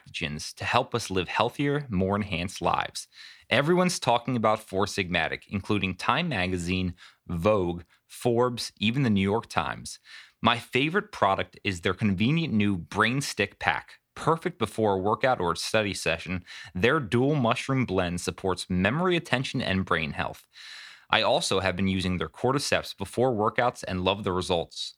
to help us live healthier, more enhanced lives. Everyone's talking about 4 Sigmatic, including Time Magazine, Vogue, Forbes, even the New York Times. My favorite product is their convenient new Brain Stick Pack. Perfect before a workout or a study session, their dual mushroom blend supports memory, attention, and brain health. I also have been using their Cordyceps before workouts and love the results.